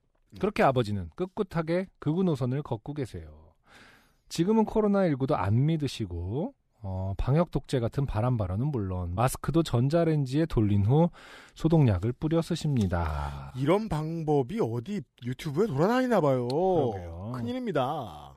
그렇게 아버지는 꿋꿋하게 극우 노선을 걷고 계세요. 지금은 코로나19도 안 믿으시고, 어, 방역 독재 같은 바람바람은 물론, 마스크도 전자렌지에 돌린 후 소독약을 뿌려 쓰십니다. 이런 방법이 어디 유튜브에 돌아다니나 봐요. 그러게요. 큰일입니다.